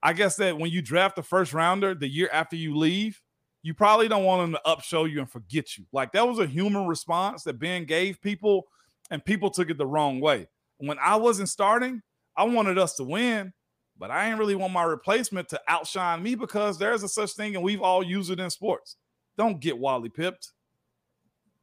I guess that when you draft the first rounder the year after you leave, you probably don't want him to upshow you and forget you. Like that was a human response that Ben gave people. And people took it the wrong way. When I wasn't starting, I wanted us to win, but I ain't really want my replacement to outshine me because there's a such thing and we've all used it in sports. Don't get Wally pipped